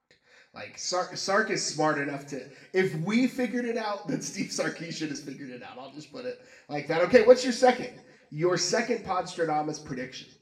Like, Sark, Sark is smart enough to... If we figured it out, then Steve Sarkisian has figured it out. I'll just put it like that. Okay, what's your second? Your second Podstradamas prediction.